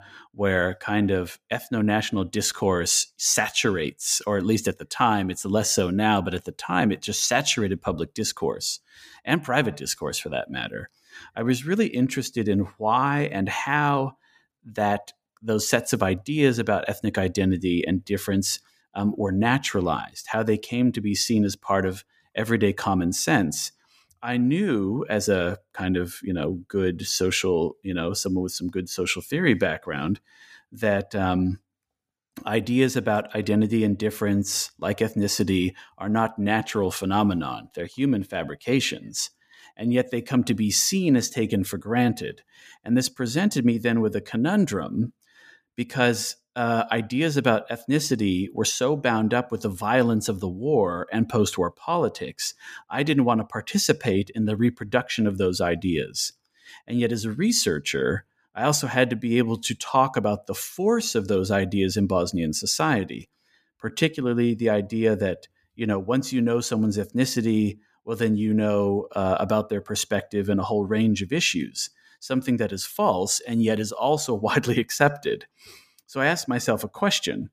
where kind of ethno-national discourse saturates, or at least at the time it's less so now, but at the time it just saturated public discourse and private discourse for that matter. I was really interested in why and how that. Those sets of ideas about ethnic identity and difference um, were naturalized. How they came to be seen as part of everyday common sense, I knew as a kind of you know good social you know someone with some good social theory background that um, ideas about identity and difference, like ethnicity, are not natural phenomenon. They're human fabrications, and yet they come to be seen as taken for granted. And this presented me then with a conundrum. Because uh, ideas about ethnicity were so bound up with the violence of the war and post-war politics, I didn't want to participate in the reproduction of those ideas. And yet, as a researcher, I also had to be able to talk about the force of those ideas in Bosnian society, particularly the idea that you know, once you know someone's ethnicity, well, then you know uh, about their perspective and a whole range of issues something that is false and yet is also widely accepted so i asked myself a question